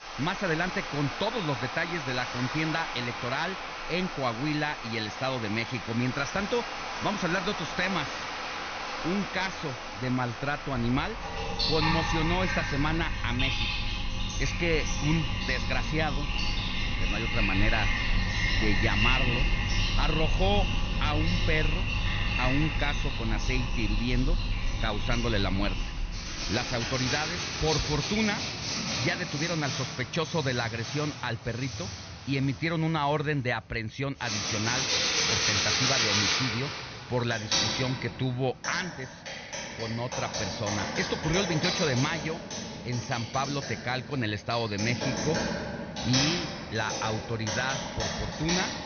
más adelante con todos los detalles de la contienda electoral en Coahuila y el Estado de México. Mientras tanto, vamos a hablar de otros temas. Un caso de maltrato animal conmocionó esta semana a México. Es que un desgraciado, porque no hay otra manera de llamarlo, arrojó a un perro, a un caso con aceite hirviendo, causándole la muerte. Las autoridades, por fortuna, ya detuvieron al sospechoso de la agresión al perrito y emitieron una orden de aprehensión adicional por tentativa de homicidio por la discusión que tuvo antes con otra persona. Esto ocurrió el 28 de mayo en San Pablo Tecalco, en el Estado de México, y la autoridad, por fortuna,